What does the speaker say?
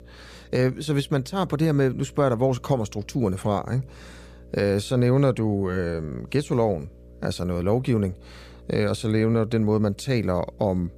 Øh, så hvis man tager på det her med, nu spørger der, hvor kommer strukturerne fra. Ikke? Øh, så nævner du øh, ghetto-loven, altså noget lovgivning, øh, og så nævner du den måde man taler om.